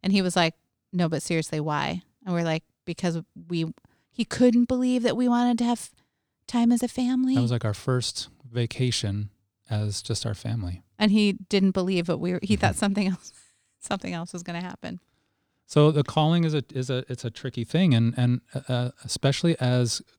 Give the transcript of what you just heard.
And he was like, no, but seriously, why? And we we're like, because we, he couldn't believe that we wanted to have time as a family. It was like our first vacation as just our family. And he didn't believe that we were. He mm-hmm. thought something else, something else was going to happen. So the calling is a is a it's a tricky thing, and and uh, especially as